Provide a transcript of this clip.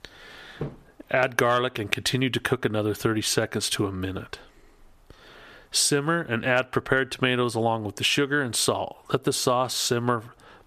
Add garlic and continue to cook another thirty seconds to a minute. Simmer and add prepared tomatoes along with the sugar and salt. Let the sauce simmer